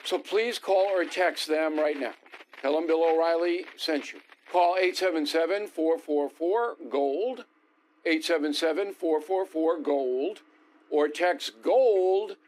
So please call or text them right now. Tell them Bill O'Reilly sent you. Call 877 444 Gold, 877 444 Gold, or text GOLD